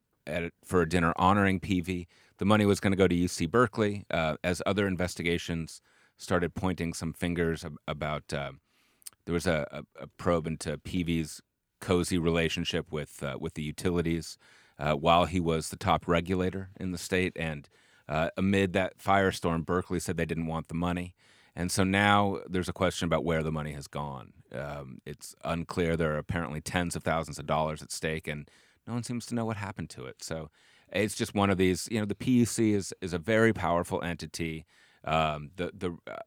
uh, at, for a dinner honoring PV. The money was going to go to UC Berkeley uh, as other investigations. Started pointing some fingers about uh, there was a, a, a probe into PV's cozy relationship with, uh, with the utilities uh, while he was the top regulator in the state. And uh, amid that firestorm, Berkeley said they didn't want the money. And so now there's a question about where the money has gone. Um, it's unclear. There are apparently tens of thousands of dollars at stake, and no one seems to know what happened to it. So it's just one of these, you know, the PUC is, is a very powerful entity. Um, the, the,